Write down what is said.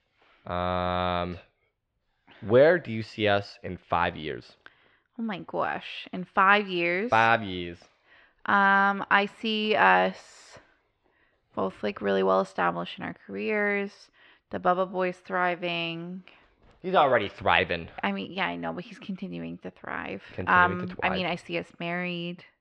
Um, where do you see us in five years? Oh my gosh! In five years, five years. Um, I see us both like really well established in our careers. The Bubba Boy's thriving. He's already thriving. I mean, yeah, I know, but he's continuing to thrive. Continuing um, to thrive. I mean, I see us married,